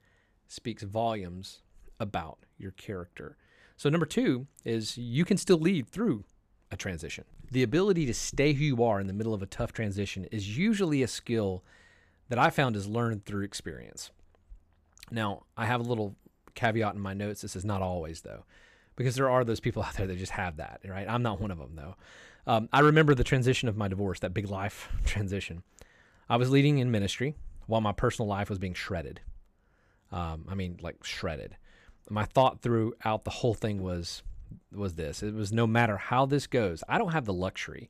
speaks volumes about your character. So, number two is you can still lead through a transition. The ability to stay who you are in the middle of a tough transition is usually a skill that I found is learned through experience. Now, I have a little caveat in my notes. This is not always, though because there are those people out there that just have that right i'm not one of them though um, i remember the transition of my divorce that big life transition i was leading in ministry while my personal life was being shredded um, i mean like shredded my thought throughout the whole thing was was this it was no matter how this goes i don't have the luxury